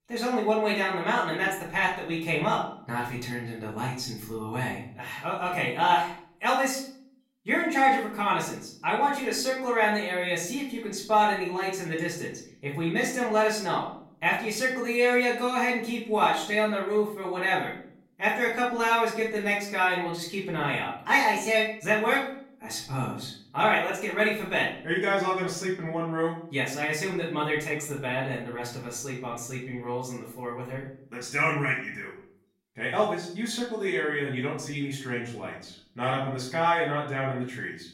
There's only one way down the mountain, and that's the path that we came up. Not if he turned into lights and flew away. Uh, okay, uh, Elvis. You're in charge of reconnaissance. I want you to circle around the area, see if you can spot any lights in the distance. If we missed them, let us know. After you circle the area, go ahead and keep watch. Stay on the roof or whatever. After a couple hours, get the next guy and we'll just keep an eye out. Aye, aye, sir. Does that work? I suppose. All right, let's get ready for bed. Are you guys all going to sleep in one room? Yes, I assume that Mother takes the bed and the rest of us sleep on sleeping rolls on the floor with her. That's done right you do. Okay, Elvis, you circle the area and you don't see any strange lights. Not up in the sky and not down in the trees.